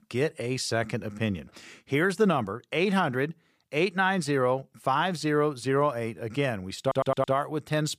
Get a second opinion. Here's the number 800 890 5008. Again, we start with 10